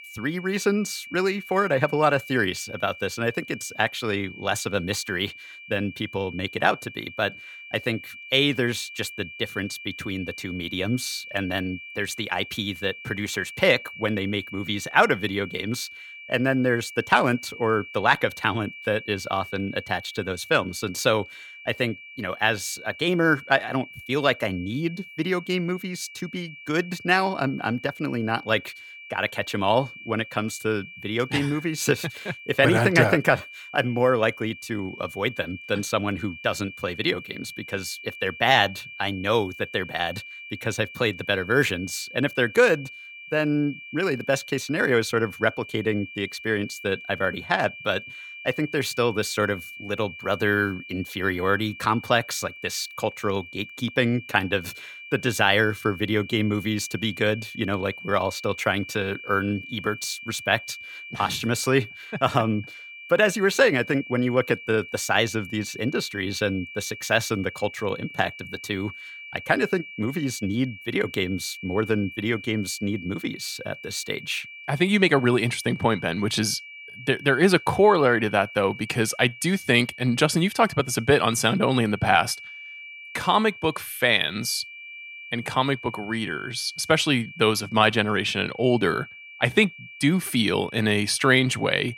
three reasons really, for it. I have a lot of theories about this. And I think it's actually less of a mystery than people make it out to be. But I think a, there's just the difference between the two mediums. and then there's the i p that producers pick when they make movies out of video games. And then there's the talent or the lack of talent that is often attached to those films. And so I think, you know, as a gamer, I, I don't feel like I need video game movies to be good now. I'm, I'm definitely not like, gotta catch them all when it comes to video game movies. If, if anything, I, I think I, I'm more likely to avoid them than someone who doesn't play video games. Because if they're bad, I know that they're bad because I've played the better versions. And if they're good, then, really, the best case scenario is sort of replicating the experience that I've already had, but I think there's still this sort of little brother inferiority complex, like this cultural gatekeeping kind of the desire for video game movies to be good, you know, like we're all still trying to earn Ebert's respect posthumously um but as you were saying, I think when you look at the, the size of these industries and the success and the cultural impact of the two, I kind of think movies need video games more than video games need movies at this stage. I think you make a really interesting point, Ben, which is there, there is a corollary to that, though, because I do think, and Justin, you've talked about this a bit on Sound Only in the past, comic book fans and comic book readers, especially those of my generation and older, I think do feel in a strange way